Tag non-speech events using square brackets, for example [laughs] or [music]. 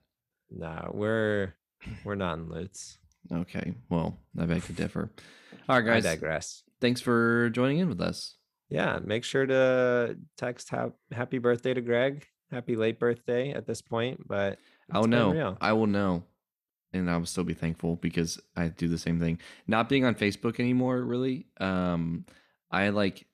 No, nah, we're we're not in Lutz. [laughs] okay, well, I beg to differ. All right, guys. I digress. Thanks for joining in with us. Yeah, make sure to text happy birthday to Greg. Happy late birthday at this point. But I will know. Real. I will know. And I will still be thankful because I do the same thing. Not being on Facebook anymore, really. Um, I like